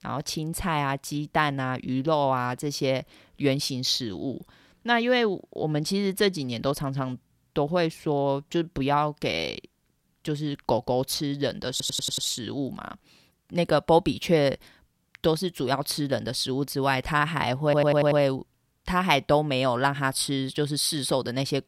然后青菜啊、鸡蛋啊、鱼肉啊这些圆形食物。那因为我们其实这几年都常常都会说，就不要给就是狗狗吃人的食物嘛。那个波比却都是主要吃人的食物之外，它还会。他还都没有让他吃就是市售的那些